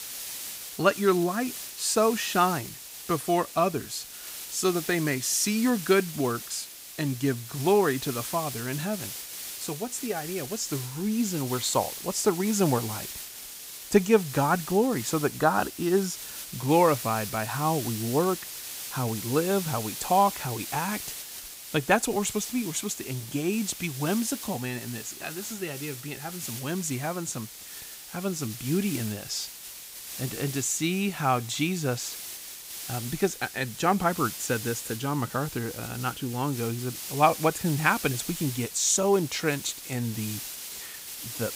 let your light so shine before others so that they may see your good works and give glory to the father in heaven so what's the idea what's the reason we're salt what's the reason we're light to give god glory so that god is glorified by how we work how we live how we talk how we act like that's what we're supposed to be we're supposed to engage be whimsical man in this this is the idea of being having some whimsy having some having some beauty in this and and to see how jesus um, because and John Piper said this to John MacArthur uh, not too long ago, he said, "A lot. What can happen is we can get so entrenched in the the